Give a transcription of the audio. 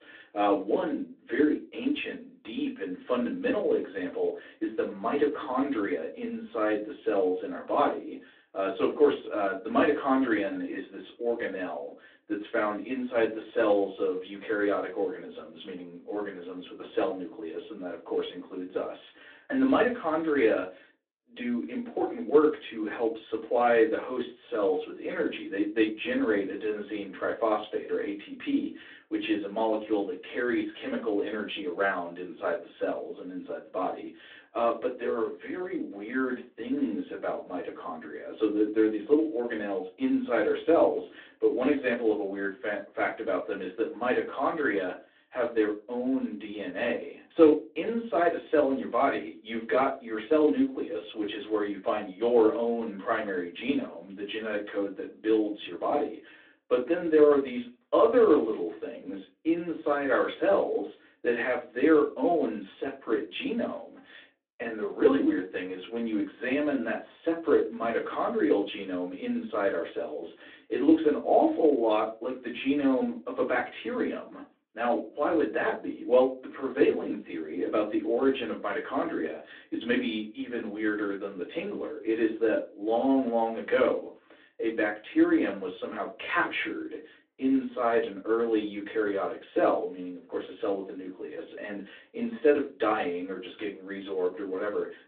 Right. Uh, one very ancient, deep, and fundamental example is the mitochondria inside the cells in our body. Uh, so, of course, uh, the mitochondrion is this organelle that's found inside the cells of eukaryotic organisms, meaning organisms with a cell nucleus, and that, of course, includes us. And the mitochondria. Do important work to help supply the host cells with energy. They, they generate adenosine triphosphate or ATP, which is a molecule that carries chemical energy around inside the cells and inside the body. Uh, but there are very weird things about mitochondria. So the, there are these little organelles inside our cells. But one example of a weird fa- fact about them is that mitochondria. Have their own DNA. So inside a cell in your body, you've got your cell nucleus, which is where you find your own primary genome, the genetic code that builds your body. But then there are these other little things inside our cells that have their own separate genome. And the really weird thing is when you examine that separate mitochondrial genome inside our cells, it looks an awful lot like the genome of a bacterium. Now, why would that be? Well, the prevailing theory about the origin of mitochondria is maybe even weirder than the tingler. It is that long, long ago, a bacterium was somehow captured inside an early eukaryotic cell, meaning, of course, a cell with a nucleus. And instead of dying or just getting resorbed or whatever,